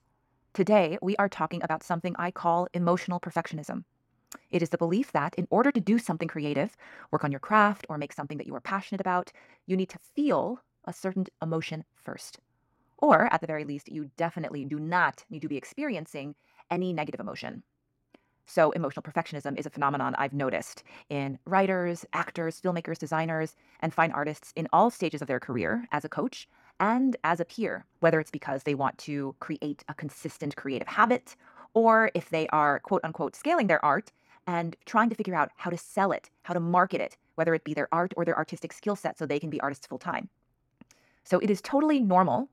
Today, we are talking about something I call emotional perfectionism. It is the belief that in order to do something creative, work on your craft, or make something that you are passionate about, you need to feel a certain emotion first. Or at the very least, you definitely do not need to be experiencing any negative emotion. So, emotional perfectionism is a phenomenon I've noticed in writers, actors, filmmakers, designers, and fine artists in all stages of their career as a coach and as a peer, whether it's because they want to create a consistent creative habit, or if they are, quote unquote, scaling their art and trying to figure out how to sell it, how to market it. Whether it be their art or their artistic skill set, so they can be artists full time. So it is totally normal